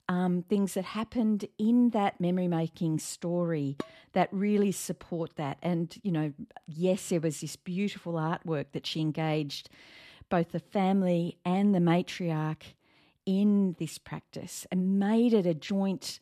um, things that happened in that memory making story that really support that. And, you know, yes, there was this beautiful artwork that she engaged both the family and the matriarch in this practice and made it a joint.